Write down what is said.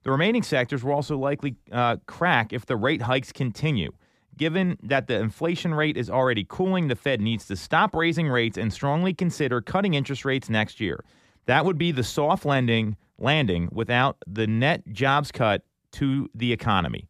The remaining sectors will also likely uh, crack if the rate hikes continue. Given that the inflation rate is already cooling, the Fed needs to stop raising rates and strongly consider cutting interest rates next year. That would be the soft lending, landing without the net jobs cut to the economy.